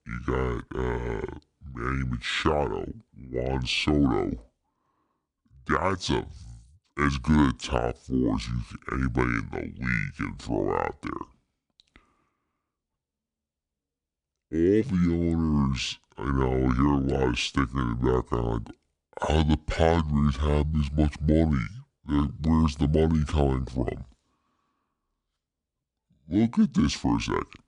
you got uh, Manny Machado, Juan Soto—that's a as good a top four as you can anybody in the league can throw out there. All the owners, I you know, I hear a lot of sticker in the background, like how the padres have as much money, where's the money coming from? look at this for a second.